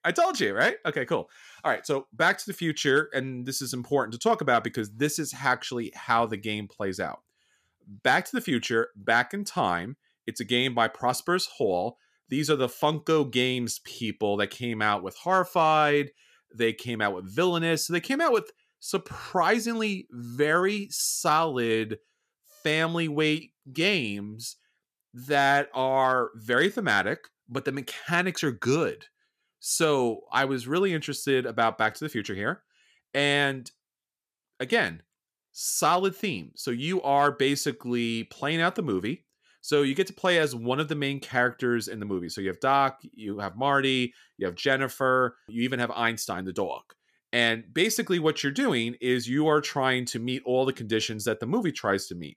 I told you, right? Okay, cool. All right, so Back to the Future, and this is important to talk about because this is actually how the game plays out. Back to the Future, Back in Time. It's a game by Prosperous Hall. These are the Funko Games people that came out with Horrified they came out with villainous so they came out with surprisingly very solid family weight games that are very thematic but the mechanics are good so i was really interested about back to the future here and again solid theme so you are basically playing out the movie so, you get to play as one of the main characters in the movie. So, you have Doc, you have Marty, you have Jennifer, you even have Einstein, the dog. And basically, what you're doing is you are trying to meet all the conditions that the movie tries to meet.